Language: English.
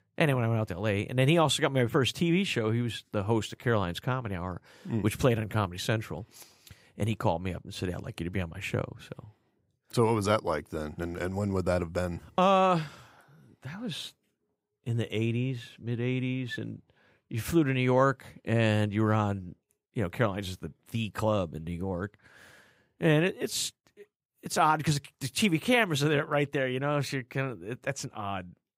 then when I went out to L.A. and then he also got my first TV show. He was the host of Caroline's Comedy Hour, mm-hmm. which played on Comedy Central, and he called me up and said, yeah, "I'd like you to be on my show." So. So what was that like then, and, and when would that have been? Uh, that was in the '80s, mid '80s, and you flew to New York, and you were on, you know, Caroline's just the, the club in New York, and it, it's it's odd because the TV cameras are there, right there, you know. So you're kinda, it, that's an odd